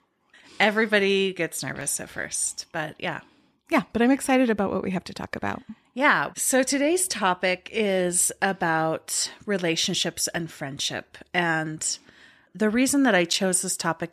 Everybody gets nervous at first, but yeah. Yeah, but I'm excited about what we have to talk about. Yeah. So today's topic is about relationships and friendship. And the reason that I chose this topic